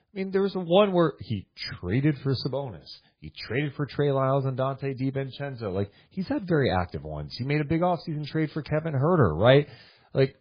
I mean, there was one where he traded for Sabonis. He traded for Trey Lyles and Dante DiVincenzo. Like, he's had very active ones. He made a big offseason trade for Kevin Herder, right? Like,